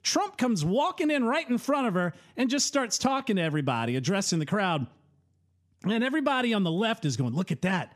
Trump comes walking in right in front of her and just starts talking to everybody, addressing the crowd. And everybody on the left is going, "Look at that.